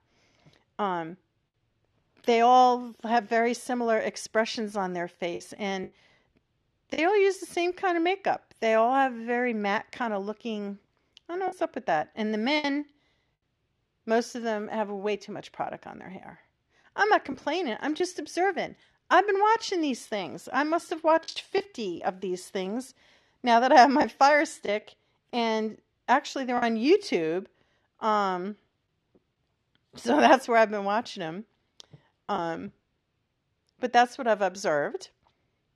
Um, they all have very similar expressions on their face and they all use the same kind of makeup. They all have very matte kind of looking. I don't know what's up with that. And the men, most of them have way too much product on their hair. I'm not complaining, I'm just observing. I've been watching these things. I must have watched 50 of these things. Now that I have my Fire Stick and actually they're on YouTube um so that's where I've been watching them. Um but that's what I've observed.